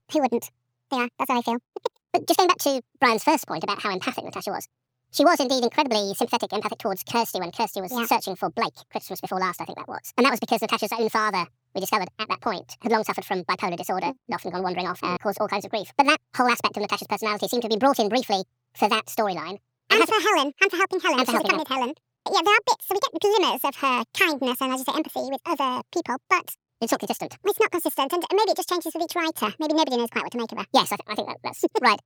Who wouldn't? They are. That's how I feel. but just going back to Brian's first point about how empathic Natasha was she was indeed incredibly sympathetic, empathic towards kirsty when kirsty was yeah. searching for blake christmas before last, i think that was. and that was because natasha's own father, we discovered at that point, had long suffered from bipolar disorder and mm. often gone wandering off mm. and uh, caused all kinds of grief. but that whole aspect of natasha's personality seemed to have been brought in briefly for that storyline. and, and her, for helen. and for helping helen. and for helping she's helping accompanied out. helen. Yeah, there are bits. So we get glimmers of her kindness and, as you say, empathy with other people. But it's not consistent. It's not consistent, and maybe it just changes with each writer. Maybe nobody knows quite what to make of her. Yes, I, th- I think that that's right.